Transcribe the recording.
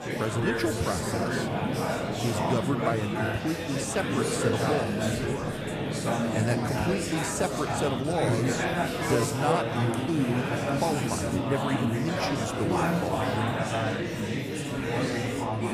the presidential process is governed by a completely separate set of laws and that completely separate set of laws does not include qualifying it never even mentions the word qualifying